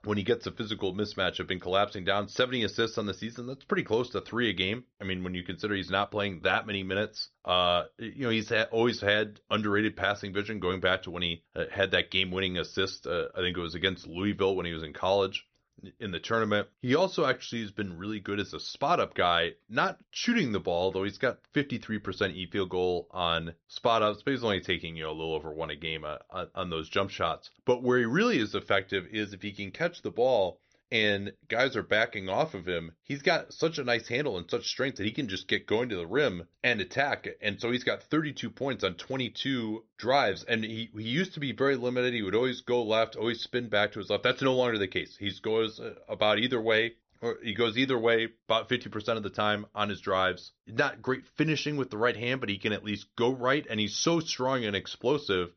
when he gets a physical mismatch have been collapsing down 70 assists on the season that's pretty close to three a game i mean when you consider he's not playing that many minutes uh you know he's ha- always had underrated passing vision going back to when he uh, had that game-winning assist uh, i think it was against louisville when he was in college in the tournament, he also actually has been really good as a spot up guy. Not shooting the ball, though. He's got fifty three percent e field goal on spot ups, but he's only taking you know, a little over one a game uh, on those jump shots. But where he really is effective is if he can catch the ball. And guys are backing off of him. He's got such a nice handle and such strength that he can just get going to the rim and attack. And so he's got 32 points on 22 drives. And he, he used to be very limited. He would always go left, always spin back to his left. That's no longer the case. He goes about either way, or he goes either way about 50 percent of the time on his drives. Not great finishing with the right hand, but he can at least go right. And he's so strong and explosive